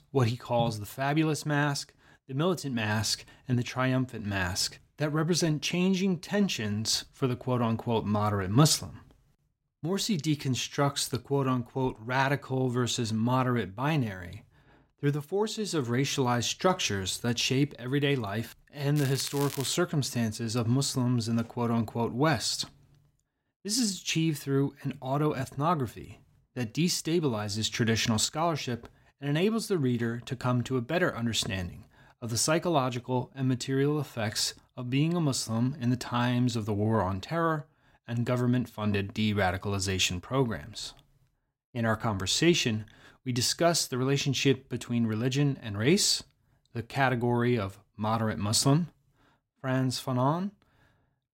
what he calls the fabulous mask, the militant mask, and the triumphant mask, that represent changing tensions for the quote unquote moderate Muslim. Morsi deconstructs the quote unquote radical versus moderate binary. The forces of racialized structures that shape everyday life and the historical circumstances of Muslims in the quote unquote West. This is achieved through an auto that destabilizes traditional scholarship and enables the reader to come to a better understanding of the psychological and material effects of being a Muslim in the times of the war on terror and government funded de radicalization programs. In our conversation, we discuss the relationship between religion and race, the category of moderate Muslim, Franz Fanon,